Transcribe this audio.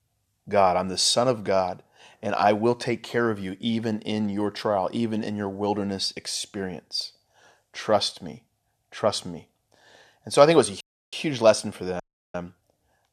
god i'm the son of god and i will take care of you even in your trial even in your wilderness experience trust me trust me and so i think it was a huge lesson for them